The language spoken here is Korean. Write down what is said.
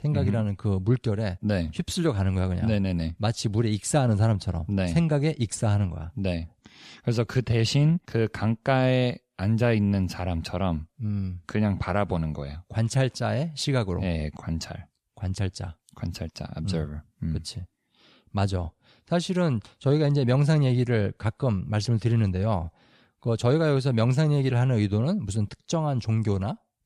음. 그 물결에 네. 휩쓸려 가는 거야, 그냥. 네네네. 마치 물에 익사하는 사람처럼 네. 생각에 익사하는 거야. 네. 그래서 그 대신 그 강가에 앉아 있는 사람처럼 음. 그냥 바라보는 거예요. 관찰자의 시각으로. 네, 예, 예. 관찰. 관찰자. 관찰자, observer. 음. 음. 그렇지. 맞아. 사실은 저희가 이제 명상 얘기를 가끔 말씀을 드리는데요. 그 저희가 여기서 명상 얘기를 하는 의도는 무슨 특정한 종교나